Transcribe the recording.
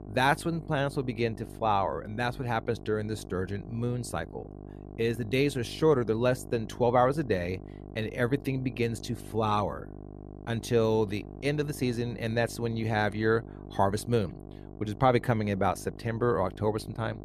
that's when plants will begin to flower, and that's what happens during the sturgeon moon cycle is the days are shorter they're less than 12 hours a day and everything begins to flower until the end of the season and that's when you have your harvest moon which is probably coming about september or october sometime